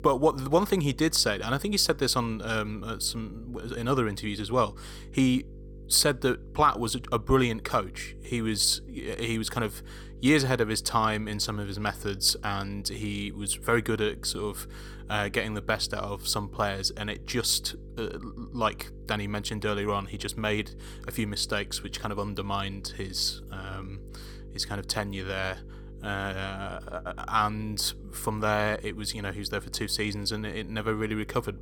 But what the one thing he did say, and I think he said this on um, some in other interviews as well, he said that Platt was a brilliant coach he was he was kind of years ahead of his time in some of his methods and he was very good at sort of uh, getting the best out of some players and it just uh, like Danny mentioned earlier on he just made a few mistakes which kind of undermined his um, his kind of tenure there uh, and from there it was you know he was there for two seasons and it never really recovered